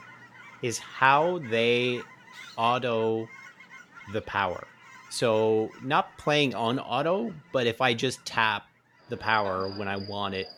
is how they auto the power. So not playing on auto, but if I just tap the power when I want it,